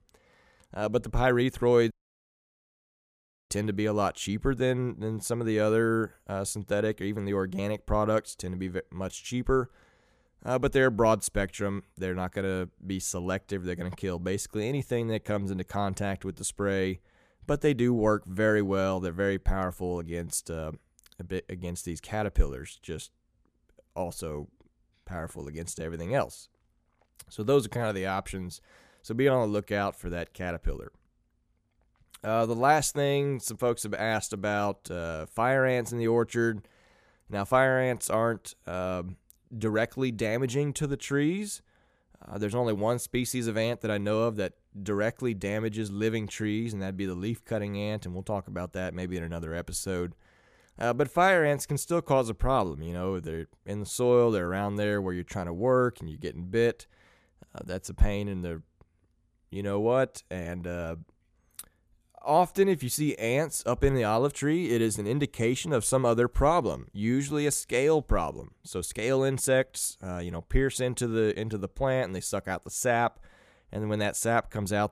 Uh, but the pyrethroids tend to be a lot cheaper than, than some of the other uh, synthetic or even the organic products tend to be much cheaper. Uh, but they're a broad spectrum. They're not going to be selective. They're going to kill basically anything that comes into contact with the spray. But they do work very well. They're very powerful against uh, a bit against these caterpillars. Just also, powerful against everything else. So, those are kind of the options. So, be on the lookout for that caterpillar. Uh, the last thing some folks have asked about uh, fire ants in the orchard. Now, fire ants aren't uh, directly damaging to the trees. Uh, there's only one species of ant that I know of that directly damages living trees, and that'd be the leaf cutting ant. And we'll talk about that maybe in another episode. Uh, but fire ants can still cause a problem. You know, they're in the soil, they're around there where you're trying to work and you're getting bit. Uh, that's a pain in the, you know what? And uh, often, if you see ants up in the olive tree, it is an indication of some other problem, usually a scale problem. So, scale insects, uh, you know, pierce into the, into the plant and they suck out the sap. And when that sap comes